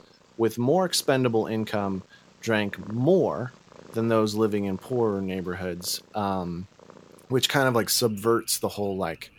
with more expendable income drank more than those living in poorer neighborhoods. Um, which kind of like subverts the whole like